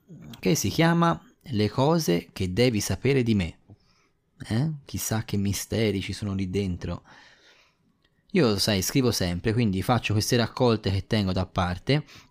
che si chiama Le cose che devi sapere di me. Eh? Chissà che misteri ci sono lì dentro. Io, sai, scrivo sempre, quindi faccio queste raccolte che tengo da parte,